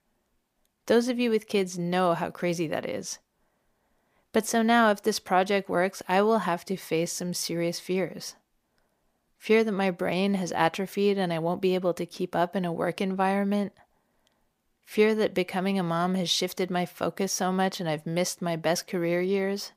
Those of you with kids know how crazy that is. But so now, if this project works, I will have to face some serious fears. Fear that my brain has atrophied and I won't be able to keep up in a work environment. Fear that becoming a mom has shifted my focus so much and I've missed my best career years.